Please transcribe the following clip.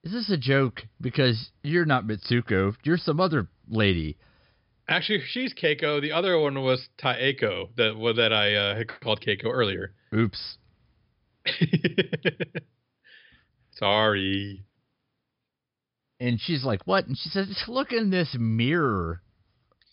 is this a joke because you're not Mitsuko you're some other lady actually she's Keiko the other one was Taeko the well, one that I had uh, called Keiko earlier oops sorry and she's like what and she says Just look in this mirror